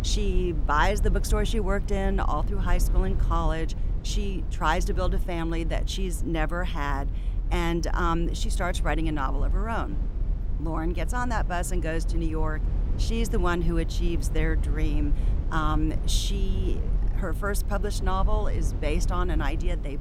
she buys the bookstore she worked in all through high school and college she tries to build a family that she's never had and um, she starts writing a novel of her own lauren gets on that bus and goes to new york she's the one who achieves their dream um, she her first published novel is based on an idea they